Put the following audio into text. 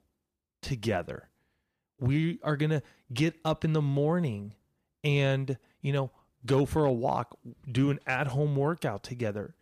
together. We are going to get up in the morning and, you know, go for a walk, do an at home workout together,